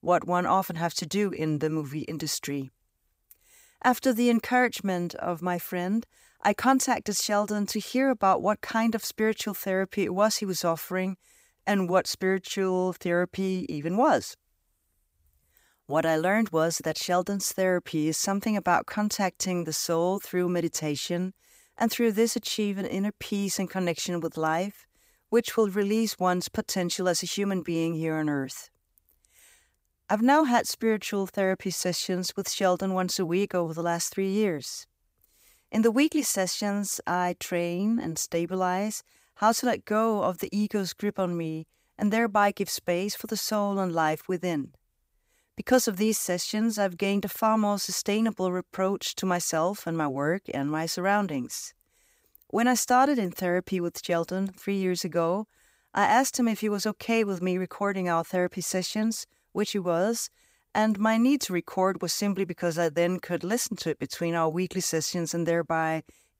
what one often has to do in the movie industry. After the encouragement of my friend, I contacted Sheldon to hear about what kind of spiritual therapy it was he was offering and what spiritual therapy even was. What I learned was that Sheldon's therapy is something about contacting the soul through meditation and through this achieve an inner peace and connection with life. Which will release one's potential as a human being here on earth. I've now had spiritual therapy sessions with Sheldon once a week over the last three years. In the weekly sessions, I train and stabilize how to let go of the ego's grip on me and thereby give space for the soul and life within. Because of these sessions, I've gained a far more sustainable approach to myself and my work and my surroundings. When I started in therapy with Sheldon 3 years ago, I asked him if he was okay with me recording our therapy sessions, which he was, and my need to record was simply because I then could listen to it between our weekly sessions and thereby